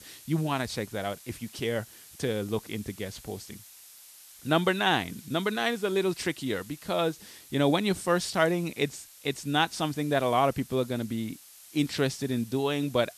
You want to check that out if you care to look into guest posting number nine number nine is a little trickier because you know when you're first starting it's it's not something that a lot of people are going to be interested in doing but